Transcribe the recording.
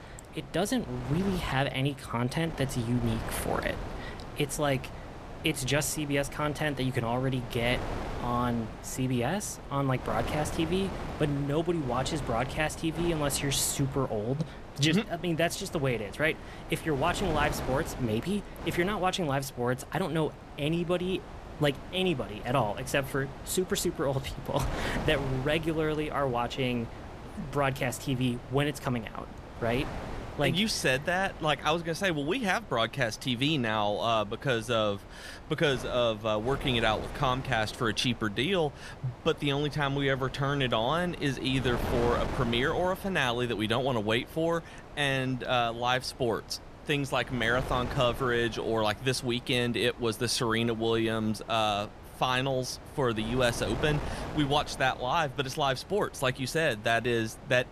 it doesn't really have any content that's unique for it. It's like it's just CBS content that you can already get on CBS on like broadcast TV, but nobody watches broadcast TV unless you're super old. Just mm-hmm. I mean, that's just the way it is, right? If you're watching live sports, maybe. If you're not watching live sports, I don't know anybody, like anybody at all, except for super, super old people that regularly are watching broadcast tv when it's coming out right like you said that like i was gonna say well we have broadcast tv now uh because of because of uh, working it out with comcast for a cheaper deal but the only time we ever turn it on is either for a premiere or a finale that we don't want to wait for and uh live sports things like marathon coverage or like this weekend it was the serena williams uh finals for the us open we watched that live but it's live sports like you said that is that